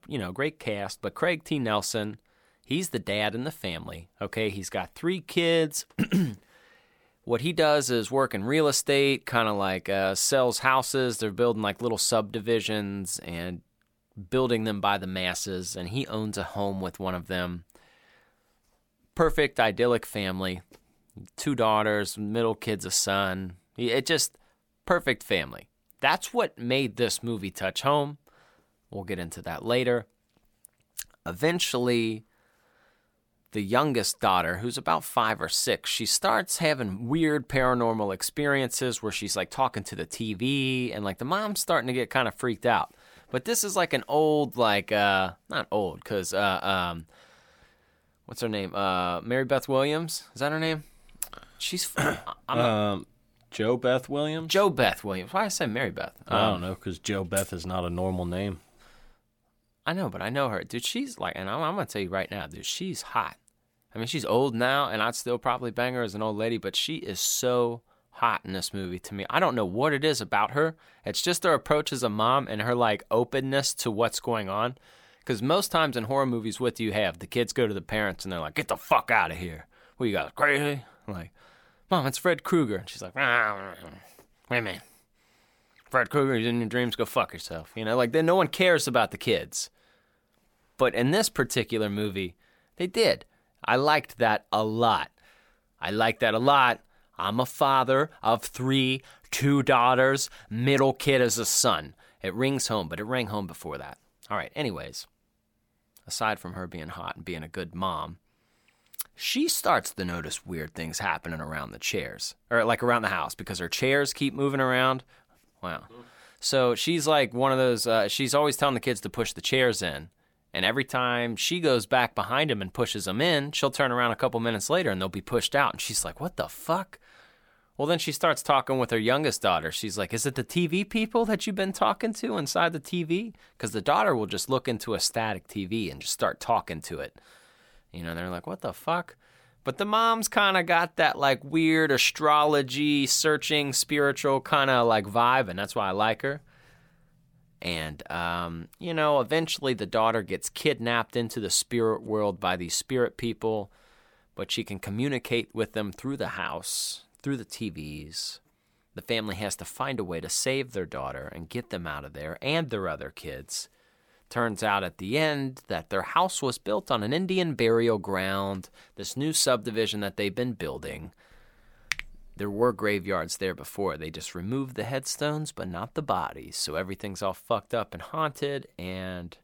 you know great cast, but Craig T. Nelson, he's the dad in the family. Okay, he's got three kids. What he does is work in real estate, kind of like uh, sells houses. They're building like little subdivisions and building them by the masses. And he owns a home with one of them. Perfect, idyllic family. Two daughters, middle kids, a son. It's just perfect family. That's what made this movie touch home. We'll get into that later. Eventually. The youngest daughter who's about five or six she starts having weird paranormal experiences where she's like talking to the TV and like the mom's starting to get kind of freaked out but this is like an old like uh not old because uh um what's her name uh Mary Beth Williams is that her name she's I'm, um a... Joe Beth Williams Joe Beth Williams why I say Mary Beth well, um, I don't know because Joe Beth is not a normal name I know but I know her dude she's like and I'm, I'm gonna tell you right now dude she's hot I mean, she's old now, and I'd still probably bang her as an old lady. But she is so hot in this movie to me. I don't know what it is about her. It's just her approach as a mom and her like openness to what's going on. Because most times in horror movies, what do you have? The kids go to the parents, and they're like, "Get the fuck out of here! What you got crazy." I'm like, mom, it's Fred Krueger, and she's like, "Wait a minute, Fred Krueger's in your dreams? Go fuck yourself!" You know, like then no one cares about the kids. But in this particular movie, they did. I liked that a lot. I liked that a lot. I'm a father of three, two daughters, middle kid as a son. It rings home, but it rang home before that. All right, anyways, aside from her being hot and being a good mom, she starts to notice weird things happening around the chairs, or like around the house because her chairs keep moving around. Wow. So she's like one of those, uh, she's always telling the kids to push the chairs in. And every time she goes back behind him and pushes him in, she'll turn around a couple minutes later and they'll be pushed out. And she's like, What the fuck? Well, then she starts talking with her youngest daughter. She's like, Is it the TV people that you've been talking to inside the TV? Because the daughter will just look into a static TV and just start talking to it. You know, they're like, What the fuck? But the mom's kind of got that like weird astrology, searching, spiritual kind of like vibe. And that's why I like her. And, um, you know, eventually the daughter gets kidnapped into the spirit world by these spirit people, but she can communicate with them through the house, through the TVs. The family has to find a way to save their daughter and get them out of there and their other kids. Turns out at the end that their house was built on an Indian burial ground, this new subdivision that they've been building. There were graveyards there before. They just removed the headstones, but not the bodies. So everything's all fucked up and haunted, and